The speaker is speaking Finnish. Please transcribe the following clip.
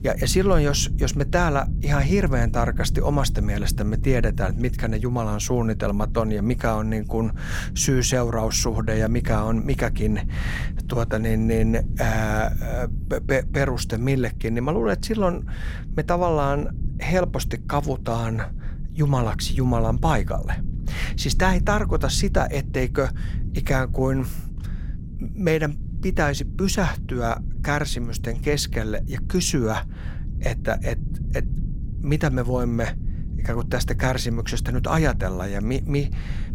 Ja, ja silloin, jos, jos me täällä ihan hirveän tarkasti omasta mielestämme tiedetään, että mitkä ne Jumalan suunnitelmat on ja mikä on niin kuin syy-seuraussuhde ja mikä on mikäkin tuota niin, niin, ää, peruste millekin, niin mä luulen, että silloin me tavallaan helposti kavutaan Jumalaksi Jumalan paikalle. Siis tämä ei tarkoita sitä, etteikö. Ikään kuin meidän pitäisi pysähtyä kärsimysten keskelle ja kysyä, että, että, että mitä me voimme ikään kuin tästä kärsimyksestä nyt ajatella ja mi, mi,